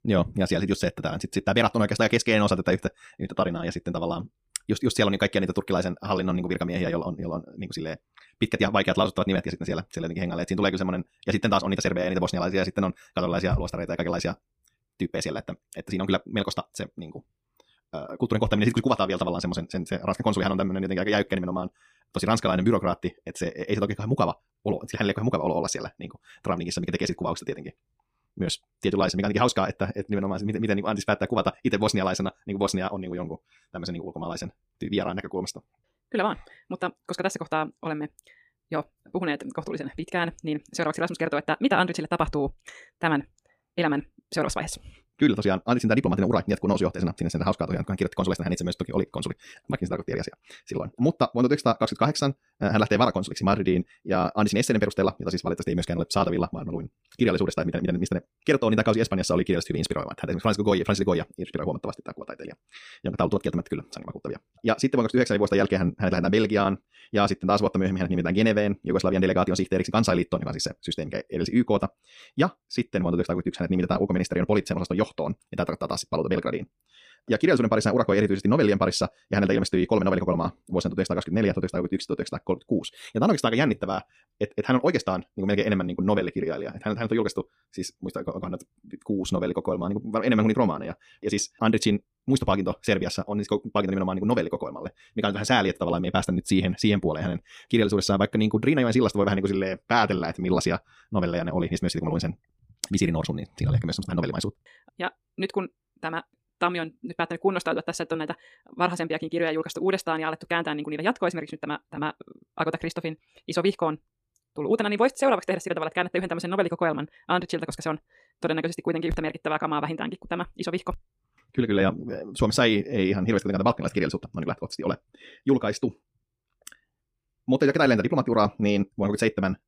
Joo, ja siellä sitten just se, että tämä sit, sit Berat on oikeastaan ja keskeinen osa tätä yhtä, yhtä tarinaa, ja sitten tavallaan just, just siellä on niinku kaikkia niitä turkkilaisen hallinnon niinku virkamiehiä, joilla on, jolloin on niinku pitkät ja vaikeat lausuttavat nimet, ja sitten ne siellä, siellä jotenkin hengailee. Et siinä tulee kyllä semmoinen, ja sitten taas on niitä servejä ja niitä bosnialaisia, ja sitten on katolilaisia luostareita ja kaikenlaisia tyyppejä siellä, että, että siinä on kyllä melkoista se niin kuin, ö, kulttuurin kohtaaminen. Ja sitten kun se kuvataan vielä tavallaan semmoisen, se ranskan konsulihan on tämmöinen jotenkin aika jäykkä, nimenomaan tosi ranskalainen byrokraatti, että se, ei se oikein mukava olo, sillä hänellä ei ole ihan mukava olo olla siellä niin Travnikissa, mikä tekee siitä kuvauksesta tietenkin myös mikä ainakin hauskaa, että, että nimenomaan sit, miten, miten niin kuin Andis päättää kuvata itse bosnialaisena, niin kuin Bosnia on niin kuin jonkun tämmöisen, niin kuin ulkomaalaisen ty- vieraan näkökulmasta. Kyllä vaan, mutta koska tässä kohtaa olemme jo puhuneet kohtuullisen pitkään, niin seuraavaksi Rasmus kertoo, että mitä Andritsille tapahtuu tämän elämän seuraavassa vaiheessa. Kyllä tosiaan, Andisin tämä diplomaattinen ura jatkuu nousujohteisena sinne sen hauskaa tosiaan, että kun hän kirjoitti konsuleista, niin hän itse myös toki oli konsuli, vaikka se tarkoitti eri asiaa silloin. Mutta vuonna 1928 hän lähtee varakonsuliksi Madridiin, ja Andisin esseiden perusteella, jota siis valitettavasti ei myöskään ole saatavilla, vaan mä luin kirjallisuudesta, että miten, mistä ne kertoo, niin tämä kausi Espanjassa oli kirjallisesti hyvin inspiroiva. että häntä esimerkiksi Francisco Goya inspiroi huomattavasti tämä kuvataiteilija, jonka taulut ovat kieltämättä kyllä vakuuttavia. Ja sitten vuonna 29 eli jälkeen hän, hänet lähetään Belgiaan, ja sitten taas vuotta myöhemmin hänet nimitetään Geneveen, Jugoslavian delegaation sihteeriksi kansainliittoon, joka on siis se systeemi, mikä edelsi YKta. Ja sitten vuonna 1961 hänet nimitetään ulkoministeriön poliittisen osaston johtoon, ja tämä tarkoittaa taas sitten paluuta Belgradiin. Ja kirjallisuuden parissa hän urakoi erityisesti novellien parissa, ja häneltä ilmestyi kolme novellikokoelmaa vuosina 1924, 1931 ja 1936. Ja tämä on oikeastaan aika jännittävää, että, että hän on oikeastaan niin melkein enemmän niinku novellikirjailija. Että hän, hän on julkaistu, siis muista, onkohan noin, kuusi novellikokoelmaa, niinku enemmän kuin niitä romaaneja. Ja siis Andricin muistopalkinto Serbiassa on siis palkinto nimenomaan niin novellikokoelmalle, mikä on nyt vähän sääli, että tavallaan me ei päästä nyt siihen, siihen puoleen hänen kirjallisuudessaan, vaikka niin kuin Driinajoen sillasta voi vähän niin kuin päätellä, että millaisia novelleja ne oli, ja sitten myös siitä, kun mä luin sen Visirin norsun, niin siinä oli ehkä myös semmoista vähän novellimaisuutta. Ja nyt kun tämä Tammi on nyt päättänyt kunnostautua tässä, että on näitä varhaisempiakin kirjoja julkaistu uudestaan ja alettu kääntää niin kuin niille jatkoa, Esimerkiksi nyt tämä, tämä Agota Kristofin iso vihko on tullut uutena, niin voisit seuraavaksi tehdä sillä tavalla, että käännätte yhden tämmöisen novellikokoelman Andrichilta, koska se on todennäköisesti kuitenkin yhtä merkittävää kamaa vähintäänkin kuin tämä iso vihko. Kyllä, kyllä. Ja Suomessa ei, ei ihan hirveästi kuitenkaan tämä balkanilaista kirjallisuutta no, niin kuin lähtökohtaisesti ole julkaistu. Mutta jos jatketaan edelleen tätä diplomaattiuraa, niin vuonna